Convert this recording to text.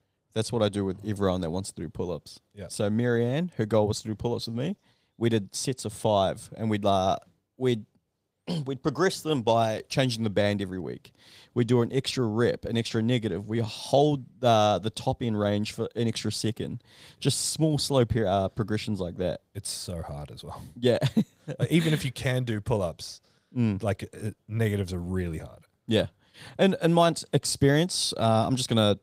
That's what I do with everyone that wants to do pull-ups. Yeah. So Marianne, her goal was to do pull-ups with me. We did sets of five, and we'd uh, we'd we'd progress them by changing the band every week. We'd do an extra rep, an extra negative. We hold the uh, the top end range for an extra second. Just small slow period uh, progressions like that. It's so hard as well. Yeah. like even if you can do pull-ups. Mm. Like uh, negatives are really hard. Yeah, and in my experience, uh, I'm just gonna